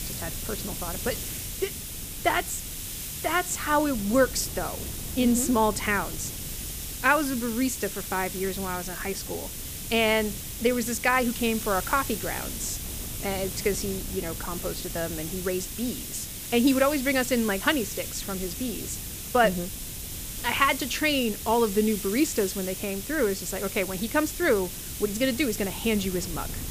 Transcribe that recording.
just had a personal thought, of, but th- that's that's how it works though in mm-hmm. small towns. I was a barista for 5 years when I was in high school, and there was this guy who came for our coffee grounds. And it's cuz he, you know, composted them and he raised bees. And he would always bring us in like honey sticks from his bees. But mm-hmm. I had to train all of the new baristas when they came through. It's just like, okay, when he comes through, what he's going to do is he's going to hand you his mug.